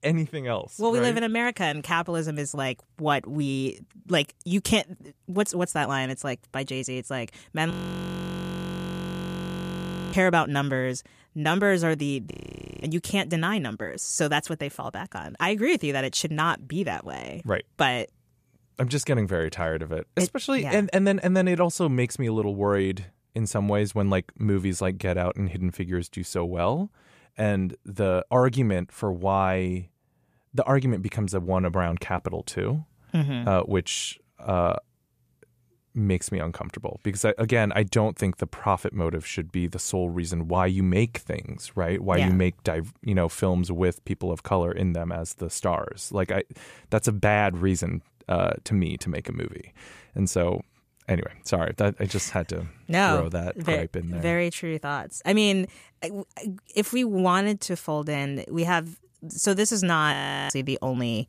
anything else. Well, we right? live in America, and capitalism is like what we like. You can't. What's what's that line? It's like by Jay Z. It's like men care about numbers. Numbers are the the and you can't deny numbers. So that's what they fall back on. I agree with you that it should not be that way, right? But I'm just getting very tired of it, especially. It, yeah. And and then and then it also makes me a little worried. In some ways, when like movies like Get Out and Hidden Figures do so well, and the argument for why the argument becomes a one around capital two, mm-hmm. uh, which uh, makes me uncomfortable, because I, again, I don't think the profit motive should be the sole reason why you make things, right? Why yeah. you make di- you know films with people of color in them as the stars? Like, I, that's a bad reason uh, to me to make a movie, and so. Anyway, sorry, I just had to no, throw that gripe in there. Very true thoughts. I mean, if we wanted to fold in, we have. So this is not obviously the only,